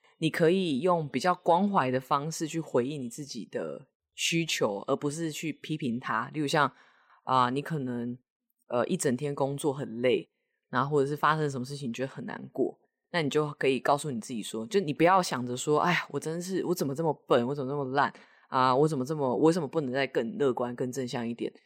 你可以用比较关怀的方式去回应你自己的需求，而不是去批评他。例如像啊、呃，你可能呃一整天工作很累。然后，或者是发生什么事情觉得很难过，那你就可以告诉你自己说，就你不要想着说，哎呀，我真的是我怎么这么笨，我怎么这么烂啊，我怎么这么，为什么不能再更乐观、更正向一点